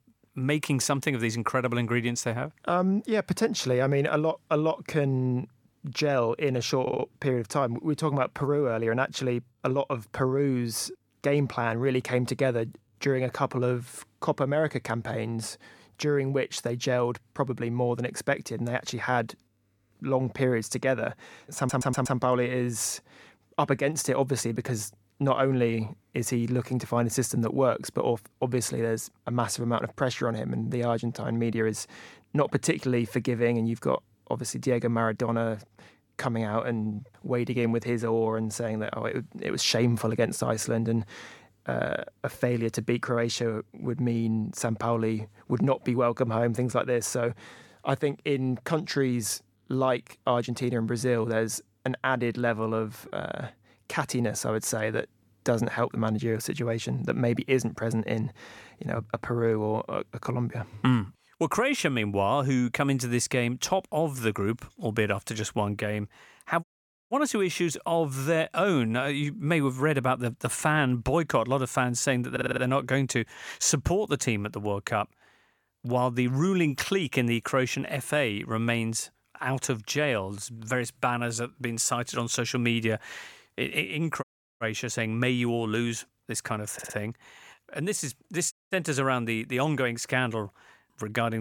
Making something of these incredible ingredients, they have. Um, yeah, potentially. I mean, a lot. A lot can gel in a short period of time. We were talking about Peru earlier, and actually, a lot of Peru's game plan really came together during a couple of cop America campaigns, during which they gelled probably more than expected, and they actually had long periods together. São paulo is up against it, obviously, because not only is he looking to find a system that works but obviously there's a massive amount of pressure on him and the Argentine media is not particularly forgiving and you've got obviously Diego Maradona coming out and wading in with his oar and saying that oh, it, it was shameful against Iceland and uh, a failure to beat Croatia would mean Pauli would not be welcome home, things like this so I think in countries like Argentina and Brazil there's an added level of uh, cattiness I would say that doesn't help the managerial situation that maybe isn't present in, you know, a Peru or a Colombia. Mm. Well, Croatia, meanwhile, who come into this game top of the group, albeit after just one game, have one or two issues of their own. You may have read about the the fan boycott, a lot of fans saying that they're not going to support the team at the World Cup, while the ruling clique in the Croatian FA remains out of jail. There's various banners that have been cited on social media in Croatia saying, "May you all lose." This kind of thing, and this is this centres around the, the ongoing scandal